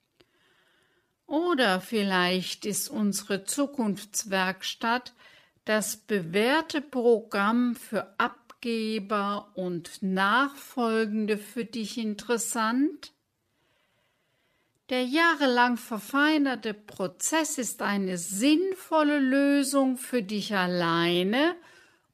Oder vielleicht ist unsere Zukunftswerkstatt das bewährte Programm für Abgeber und Nachfolgende für dich interessant? Der jahrelang verfeinerte Prozess ist eine sinnvolle Lösung für dich alleine